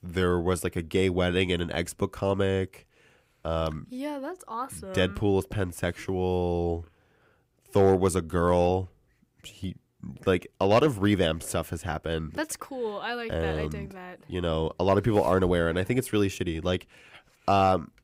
there was like a gay wedding in an X book comic. Um Yeah, that's awesome. Deadpool is pansexual. Yeah. Thor was a girl. He like a lot of revamp stuff has happened. That's cool. I like and, that. I dig that. You know, a lot of people aren't aware and I think it's really shitty. Like um